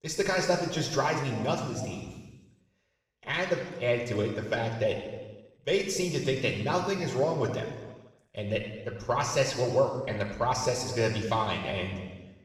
This is the kind of stuff that just drives me nuts with this team. And the, add to it the fact that they seem to think that nothing is wrong with them, and that the process will work and the process is going to be fine. And